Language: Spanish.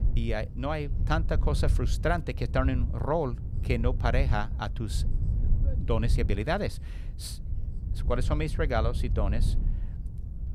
Y hay, no hay tanta cosa frustrante que están en un rol que no pareja a tus dones y habilidades. ¿Cuáles son mis regalos y dones?